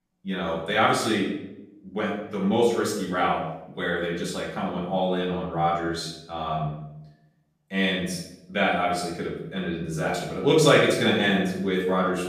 You know, they obviously went the most risky route where they just like kind of went all in on Rodgers, um, and that obviously could have ended in disaster. But it looks like it's going to end with Rodgers